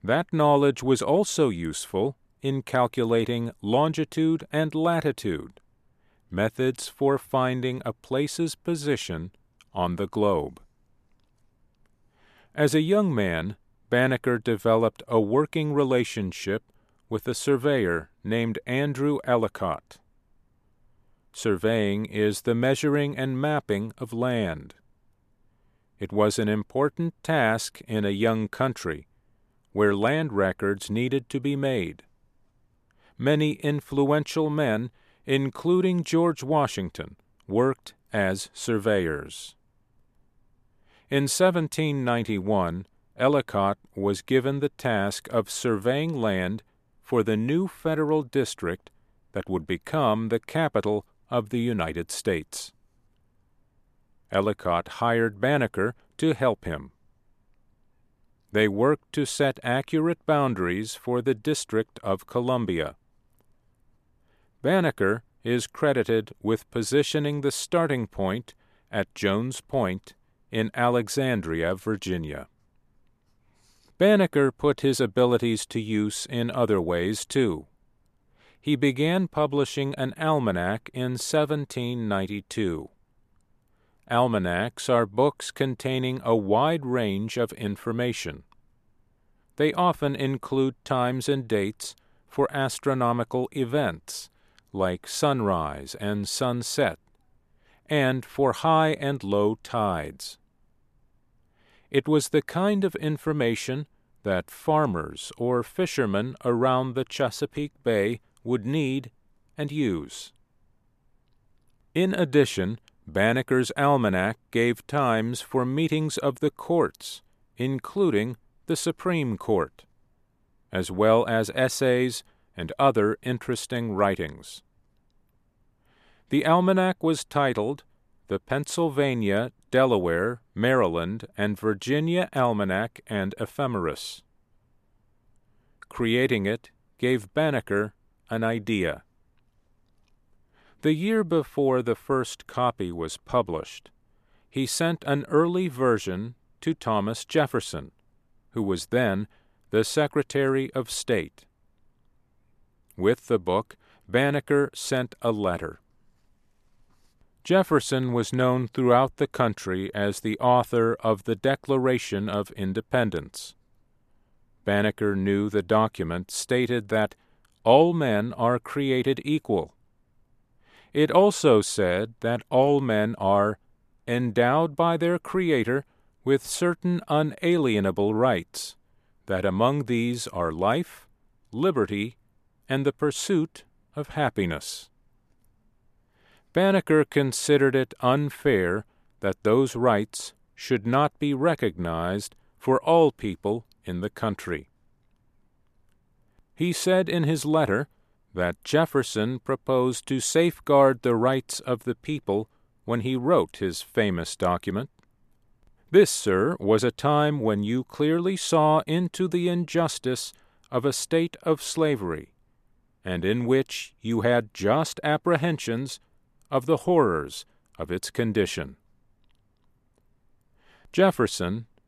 That knowledge was also useful in calculating longitude and latitude. Methods for finding a place's position on the globe. As a young man, Banneker developed a working relationship with a surveyor named Andrew Ellicott. Surveying is the measuring and mapping of land. It was an important task in a young country where land records needed to be made. Many influential men Including George Washington, worked as surveyors. In 1791, Ellicott was given the task of surveying land for the new federal district that would become the capital of the United States. Ellicott hired Banneker to help him. They worked to set accurate boundaries for the District of Columbia. Banneker is credited with positioning the starting point at Jones Point in Alexandria, Virginia. Banneker put his abilities to use in other ways, too. He began publishing an almanac in 1792. Almanacs are books containing a wide range of information. They often include times and dates for astronomical events. Like sunrise and sunset, and for high and low tides. It was the kind of information that farmers or fishermen around the Chesapeake Bay would need and use. In addition, Banneker's Almanac gave times for meetings of the courts, including the Supreme Court, as well as essays. And other interesting writings. The Almanac was titled The Pennsylvania, Delaware, Maryland, and Virginia Almanac and Ephemeris. Creating it gave Banneker an idea. The year before the first copy was published, he sent an early version to Thomas Jefferson, who was then the Secretary of State. With the book, Banneker sent a letter. Jefferson was known throughout the country as the author of the Declaration of Independence. Banneker knew the document stated that all men are created equal. It also said that all men are endowed by their Creator with certain unalienable rights, that among these are life, liberty, and the pursuit of happiness. Banneker considered it unfair that those rights should not be recognized for all people in the country. He said in his letter that Jefferson proposed to safeguard the rights of the people when he wrote his famous document This, sir, was a time when you clearly saw into the injustice of a state of slavery and in which you had just apprehensions of the horrors of its condition." Jefferson